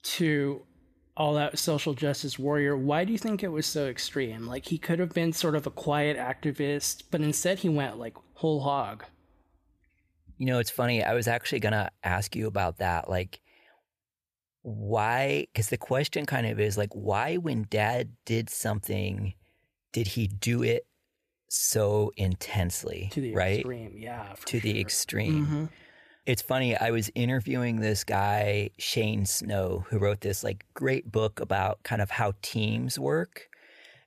to all that social justice warrior, why do you think it was so extreme? Like he could have been sort of a quiet activist, but instead he went like whole hog. You know, it's funny. I was actually gonna ask you about that. Like, why because the question kind of is like why when dad did something did he do it so intensely to the right? extreme yeah to sure. the extreme mm-hmm. it's funny i was interviewing this guy shane snow who wrote this like great book about kind of how teams work